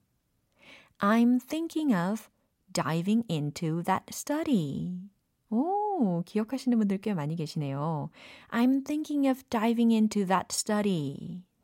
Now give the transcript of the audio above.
I'm thinking of diving into that study. 오, 기억하시는 분들 꽤 많이 계시네요. I'm thinking of diving into that study.